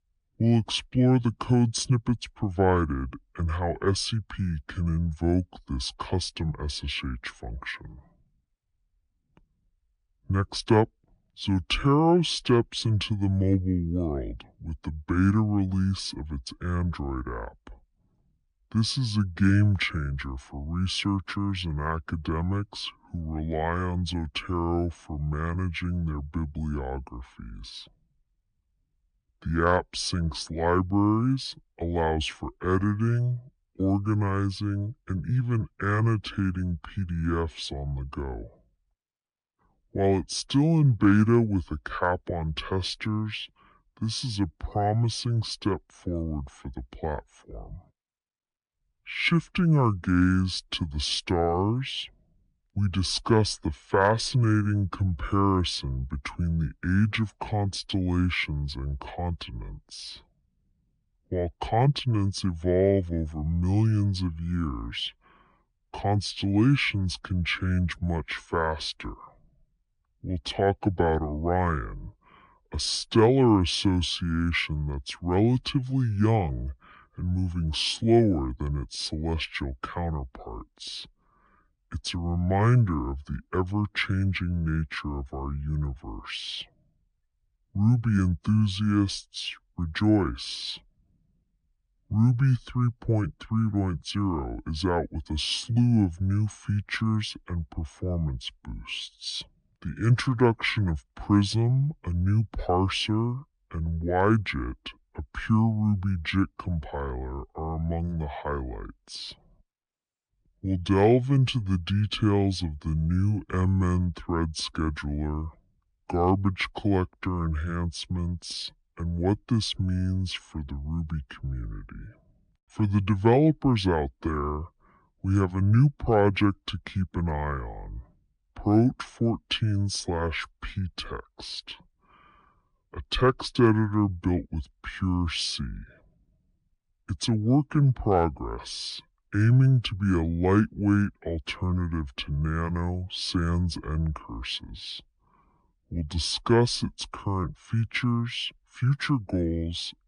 We'll explore the code snippets provided and how SCP can invoke this custom SSH function. Next up, Zotero steps into the mobile world with the beta release of its Android app. This is a game changer for researchers and academics who rely on Zotero for managing their bibliographies. The app syncs libraries, allows for editing, organizing, and even annotating PDFs on the go. While it's still in beta with a cap on testers, this is a promising step forward for the platform. Shifting our gaze to the stars, we discuss the fascinating comparison between the age of constellations and continents. While continents evolve over millions of years, constellations can change much faster. We'll talk about Orion, a stellar association that's relatively young and moving slower than its celestial counterparts. It's a reminder of the ever changing nature of our universe. Ruby enthusiasts, rejoice! Ruby 3.3.0 is out with a slew of new features and performance boosts. The introduction of Prism, a new parser, and YJIT, a pure Ruby JIT compiler, are among the highlights. We'll delve into the details of the new MN thread scheduler, garbage collector enhancements, and what this means for the Ruby community. For the developers out there, we have a new project to keep an eye on Prote14 ptext, a text editor built with pure C. It's a work in progress, aiming to be a lightweight alternative to Nano, Sans, and Curses we'll discuss its current features, future goals,